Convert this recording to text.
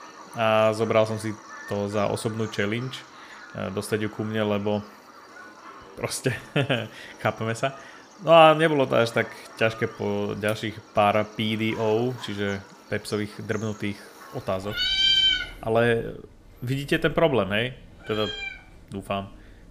a zobral som si to za osobnú challenge dostať ju ku mne, lebo proste chápeme sa. No a nebolo to až tak ťažké po ďalších pár PDO, čiže pepsových drbnutých otázok. Ale vidíte ten problém, hej? Teda dúfam.